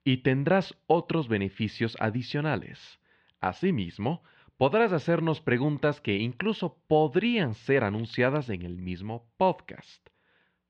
y tendrás otros beneficios adicionales. Asimismo, podrás hacernos preguntas que incluso podrían ser anunciadas en el mismo podcast.